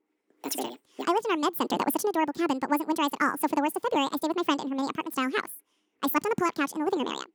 that's, that's a great true idea. yeah i lived in our med center that was such an adorable cabin but wasn't winterized at all so for the worst of february i stayed with my friend in her mini apartment style house i slept on the pull out couch in the living room area